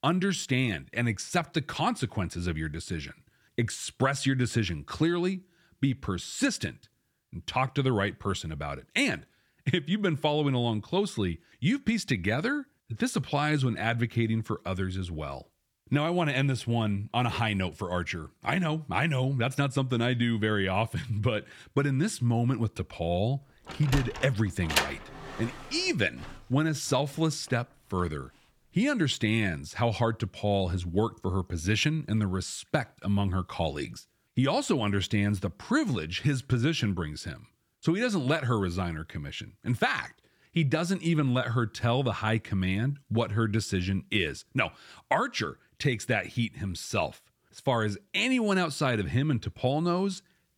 understand and accept the consequences of your decision. Express your decision clearly, be persistent, and talk to the right person about it. And if you've been following along closely, you've pieced together that this applies when advocating for others as well. Now I want to end this one on a high note for Archer. I know, I know, that's not something I do very often, but but in this moment with Depaul, he did everything right, and even went a selfless step further. He understands how hard Depaul has worked for her position and the respect among her colleagues. He also understands the privilege his position brings him, so he doesn't let her resign her commission. In fact, he doesn't even let her tell the high command what her decision is. No, Archer. Takes that heat himself. As far as anyone outside of him and to Paul knows,